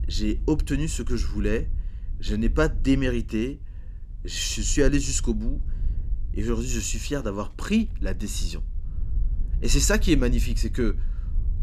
j'ai obtenu ce que je voulais, je n'ai pas démérité, je suis allé jusqu'au bout, et aujourd'hui, je suis fier d'avoir pris la décision. Et c'est ça qui est magnifique, c'est que